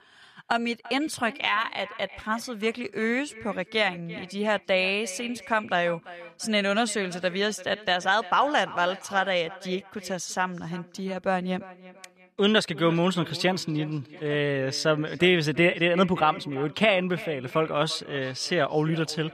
Og mit indtryk er, at, at presset virkelig øges på regeringen i de her dage. Senest kom der jo sådan en undersøgelse, der viste, at deres eget bagland var lidt træt af, at de ikke kunne tage sig sammen og hente de her børn hjem. Uden at der skal gå Månsen og Christiansen i den, så det er et andet program, som jeg jo kan anbefale, folk også ser og lytter til.